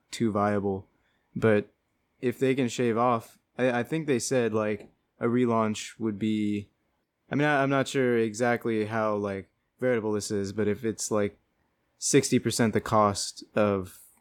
too viable. But if they can shave off, I, I think they said like a relaunch would be. I mean, I, I'm not sure exactly how like veritable this is, but if it's like sixty percent the cost of